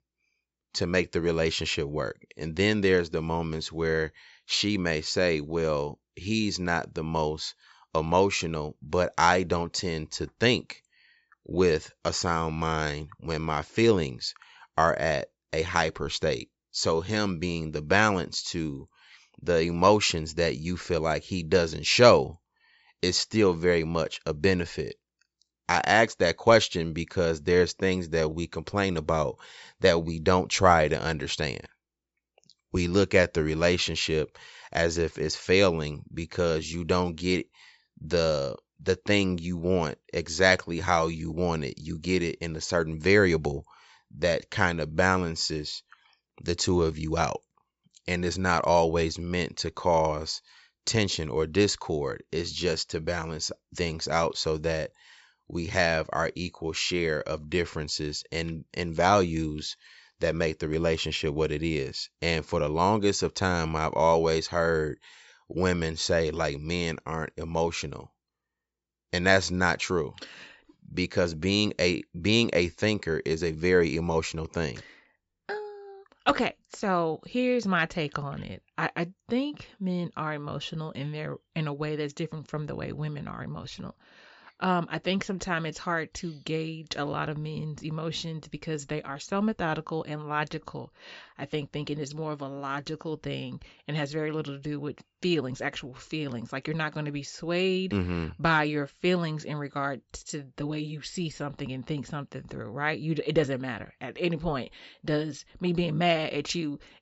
to make the relationship work and then there's the moments where she may say well he's not the most emotional but i don't tend to think with a sound mind when my feelings are at a hyper state so him being the balance to the emotions that you feel like he doesn't show is still very much a benefit i asked that question because there's things that we complain about that we don't try to understand we look at the relationship as if it's failing, because you don't get the the thing you want exactly how you want it. You get it in a certain variable that kind of balances the two of you out. And it's not always meant to cause tension or discord. It's just to balance things out so that we have our equal share of differences and values that make the relationship what it is and for the longest of time i've always heard women say like men aren't emotional and that's not true because being a being a thinker is a very emotional thing uh, okay so here's my take on it I, I think men are emotional in their in a way that's different from the way women are emotional um, I think sometimes it's hard to gauge a lot of men's emotions because they are so methodical and logical. I think thinking is more of a logical thing and has very little to do with feelings, actual feelings. Like you're not going to be swayed mm-hmm. by your feelings in regard to the way you see something and think something through, right? You, it doesn't matter at any point. Does me being mad at you